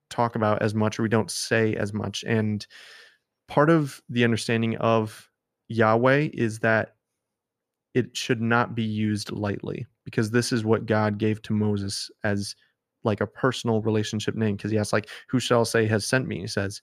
talk about as much or we don't say as much. And part of the understanding of Yahweh is that it should not be used lightly because this is what God gave to Moses as like a personal relationship name because he has like who shall I say has sent me and he says